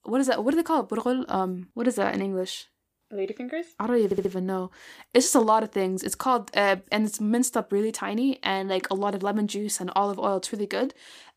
what is that what do they call it um, what is that in english Ladyfingers? I don't even know. It's just a lot of things. It's called, uh, and it's minced up really tiny and like a lot of lemon juice and olive oil. It's really good.